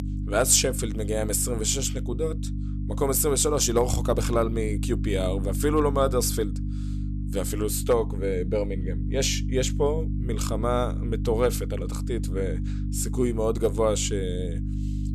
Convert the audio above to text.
ואז שפילד מגיע עם 26 נקודות. מקום 23, היא לא רחוקה בכלל מ-QPR, ואפילו לא מאדרספילד, ואפילו סטוק וברמינגם. יש פה מלחמה מטורפת על התחתית, וסיכוי מאוד גבוה